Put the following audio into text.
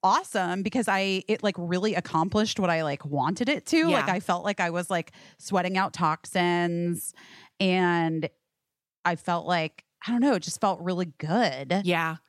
Awesome because I, it like really accomplished what I like wanted it to. Yeah. Like I felt like I was like sweating out toxins and I felt like, I don't know, it just felt really good. Yeah.